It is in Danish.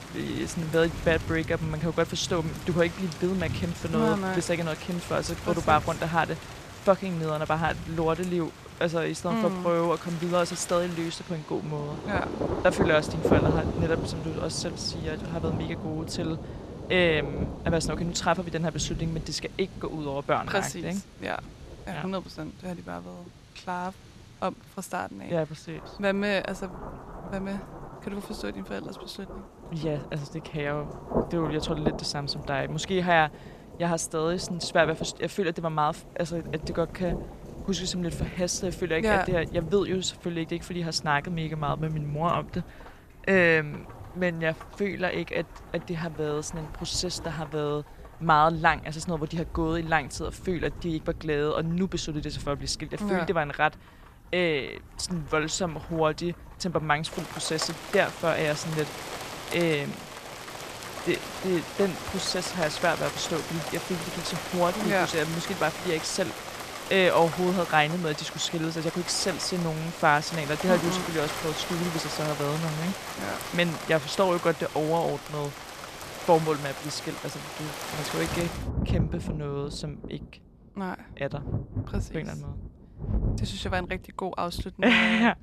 i sådan en bad breakup, man kan jo godt forstå, at du kan jo ikke blive ved med at kæmpe for noget, nej, nej. hvis der ikke er noget at kæmpe for, og så går du bare rundt og har det fucking nederen, og bare har et lorteliv, altså i stedet mm. for at prøve at komme videre, og så stadig løse det på en god måde. Ja. Der føler jeg også, at dine forældre har netop, som du også selv siger, har været mega gode til øhm, at være sådan, okay, nu træffer vi den her beslutning, men det skal ikke gå ud over børnene. Præcis, ja. Ja, 100 procent. Det har de bare været klar om fra starten af. Ja, præcis. Hvad med, altså, hvad med kan du forstå din forældres beslutning? Ja, altså det kan jeg jo. Det er jo, jeg tror, det er lidt det samme som dig. Måske har jeg, jeg har stadig sådan svært, at forstå. jeg føler, at det var meget, f- altså at det godt kan huske som lidt for hastet. Jeg føler ikke, ja. at det her, jeg ved jo selvfølgelig ikke, det ikke, fordi, jeg har snakket mega meget med min mor om det. Øhm, men jeg føler ikke, at, at det har været sådan en proces, der har været meget lang, altså sådan noget, hvor de har gået i lang tid og føler, at de ikke var glade, og nu besluttede de sig for at blive skilt. Jeg føler, følte, ja. det var en ret Æh, sådan voldsomt hurtig, temperamentsfuld proces, så derfor er jeg sådan lidt øh, det, det, den proces har jeg svært ved at forstå fordi jeg følte det gik så hurtigt yeah. ligesom. måske det bare fordi jeg ikke selv øh, overhovedet havde regnet med, at de skulle skilles altså, jeg kunne ikke selv se nogen far-signaler det mm-hmm. har de jo selvfølgelig også prøvet at skjule, hvis der så havde været nogen ikke? Yeah. men jeg forstår jo godt det overordnede formål med at blive skilt altså, du, man skal jo ikke kæmpe for noget, som ikke Nej. er der Præcis. på en eller anden måde det synes jeg var en rigtig god afslutning.